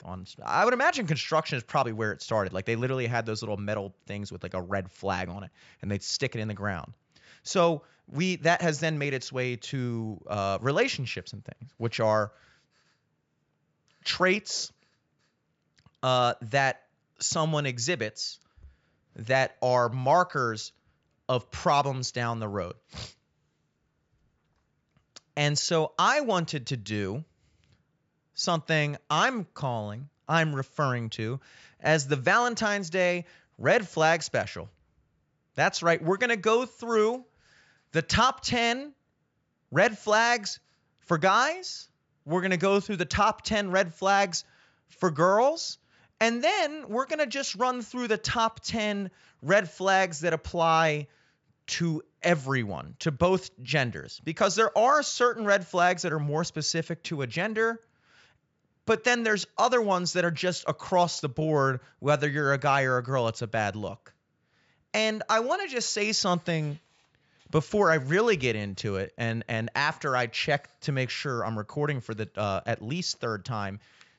on, I would imagine construction is probably where it started. Like they literally had those little metal things with like a red flag on it and they'd stick it in the ground. So we, that has then made its way to uh, relationships and things, which are traits uh, that someone exhibits that are markers of problems down the road. And so I wanted to do. Something I'm calling, I'm referring to as the Valentine's Day Red Flag Special. That's right, we're gonna go through the top 10 red flags for guys. We're gonna go through the top 10 red flags for girls. And then we're gonna just run through the top 10 red flags that apply to everyone, to both genders. Because there are certain red flags that are more specific to a gender. But then there's other ones that are just across the board. Whether you're a guy or a girl, it's a bad look. And I want to just say something before I really get into it, and, and after I check to make sure I'm recording for the uh, at least third time